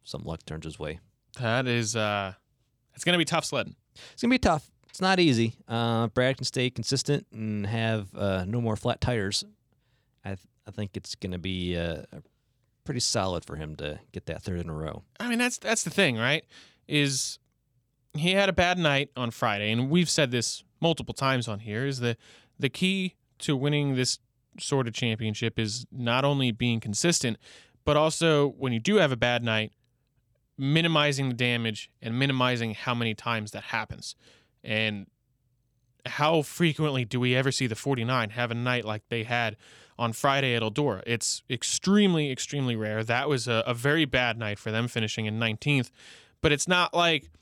some luck turns his way. That is, uh, it's going to be tough sledding. It's going to be tough. It's not easy. Uh, Brad can stay consistent and have uh, no more flat tires. I. Th- I think it's going to be uh, pretty solid for him to get that third in a row. I mean, that's that's the thing, right? Is he had a bad night on Friday, and we've said this multiple times on here. Is the, the key to winning this sort of championship is not only being consistent, but also when you do have a bad night, minimizing the damage and minimizing how many times that happens. And how frequently do we ever see the 49 have a night like they had on Friday at Eldora? It's extremely, extremely rare. That was a, a very bad night for them, finishing in 19th. But it's not like